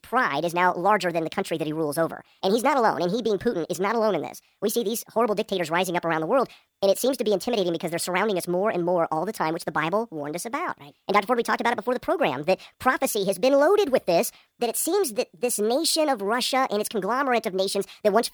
pride is now larger than the country that he rules over. And he's not alone. And he, being Putin, is not alone in this. We see these horrible dictators rising up around the world. And it seems to be intimidating because they're surrounding us more and more all the time, which the Bible warned us about. Right. And Dr. Ford, we talked about it before the program that prophecy has been loaded with this, that it seems that this nation of Russia and its conglomerate of nations that once